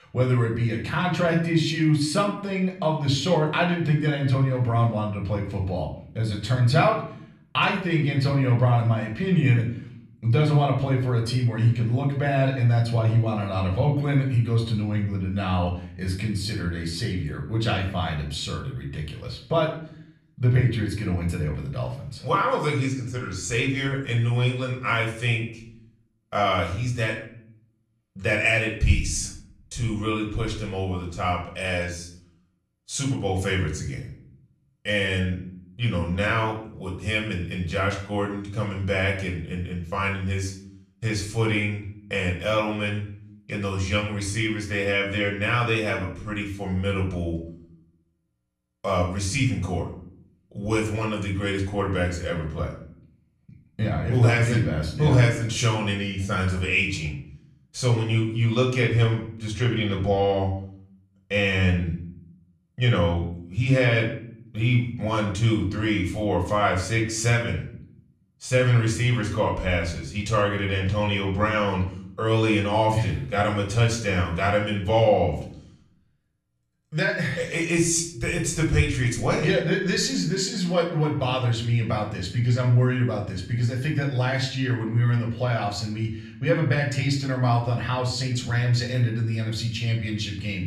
whether it be a contract issue, something of the sort. I didn't think that Antonio Brown wanted to play football. As it turns out, I think Antonio Brown, in my opinion, doesn't want to play for a team where he can look bad, and that's why he wanted out of Oakland. He goes to New England and now is considered a savior, which I find absurd and ridiculous. But the patriots going to win today over the dolphins well i don't think he's considered a savior in new england i think uh, he's that that added piece to really push them over the top as super bowl favorites again and you know now with him and, and josh gordon coming back and, and, and finding his, his footing and edelman and those young receivers they have there now they have a pretty formidable uh, receiving core with one of the greatest quarterbacks to ever play. Yeah, if not who, hasn't, the best, yeah. who hasn't shown any signs of aging. So when you, you look at him distributing the ball and you know, he had he one, two, three, four, five, six, seven. Seven receivers caught passes. He targeted Antonio Brown early and often, got him a touchdown, got him involved that it's it's the patriots way yeah th- this is this is what, what bothers me about this because i'm worried about this because i think that last year when we were in the playoffs and we we have a bad taste in our mouth on how saints rams ended in the nfc championship game